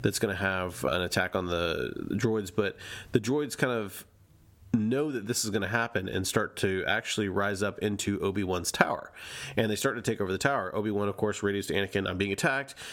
that's going to have an attack on the droids. But the droids kind of know that this is going to happen and start to actually rise up into Obi Wan's tower. And they start to take over the tower. Obi Wan, of course, radios to Anakin, I'm being attacked.